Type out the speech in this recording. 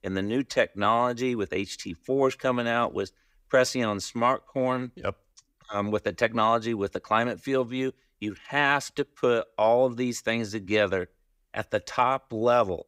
and the new technology with HT4s coming out, with pressing on smart corn, yep. um, with the technology, with the climate field view, you have to put all of these things together at the top level